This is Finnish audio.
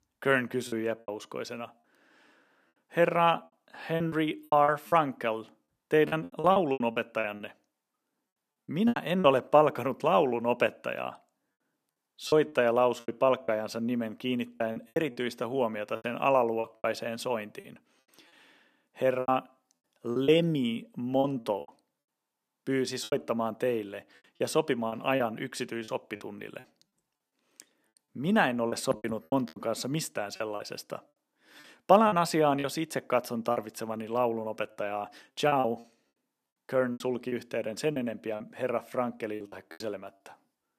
Kern kysyi epäuskoisena. Herra Henry R. Frankel, teidän laulunopettajanne. Minä en ole palkanut laulunopettajaa. Soittaja lausui palkkajansa nimen kiinnittäen erityistä huomiota sen alaluokkaiseen sointiin. Herra Lemi Monto pyysi soittamaan teille ja sopimaan ajan yksityisoppitunnille. Minä en ole sopinut Monton kanssa mistään sellaisesta. Palaan asiaan, jos itse katson tarvitsevani laulunopettajaa. Ciao! Kern sulki yhteyden sen enempiä herra Frankelilta kyselemättä.